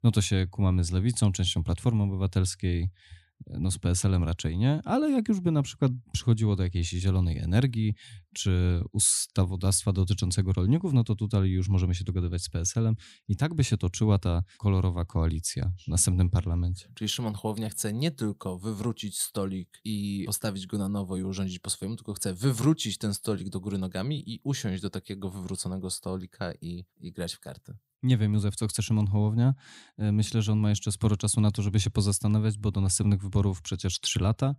no to się kumamy z Lewicą, częścią Platformy Obywatelskiej. No z PSL-em raczej nie, ale jak już by na przykład przychodziło do jakiejś zielonej energii czy ustawodawstwa dotyczącego rolników, no to tutaj już możemy się dogadywać z PSL-em i tak by się toczyła ta kolorowa koalicja w następnym parlamencie. Czyli Szymon Chłownia chce nie tylko wywrócić stolik i postawić go na nowo i urządzić po swojemu, tylko chce wywrócić ten stolik do góry nogami i usiąść do takiego wywróconego stolika i, i grać w karty. Nie wiem, Józef, co chce Szymon Hołownia. Myślę, że on ma jeszcze sporo czasu na to, żeby się pozastanawiać, bo do następnych wyborów przecież 3 lata.